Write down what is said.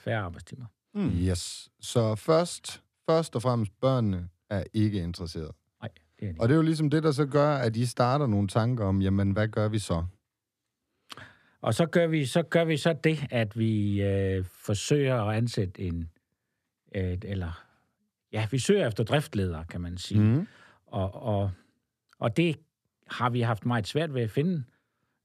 færre arbejdstimer. Mm, yes. Så først, først, og fremmest, børnene er ikke interesserede. Nej, det, er det Og det er jo ligesom det, der så gør, at de starter nogle tanker om, jamen, hvad gør vi så? Og så gør vi så gør vi så det, at vi øh, forsøger at ansætte en øh, eller ja, vi søger efter driftledere, kan man sige. Mm-hmm. Og, og, og det har vi haft meget svært ved at finde.